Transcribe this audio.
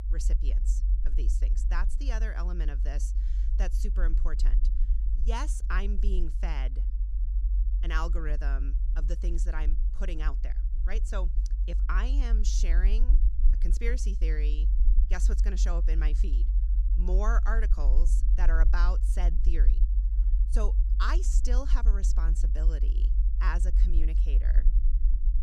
recipients of these things that's the other element of this that's super important Yes, I'm being fed an algorithm of the things that I'm putting out there, right? So if I am sharing a conspiracy theory, guess what's going to show up in my feed? More articles that are about said theory. So I still have a responsibility as a communicator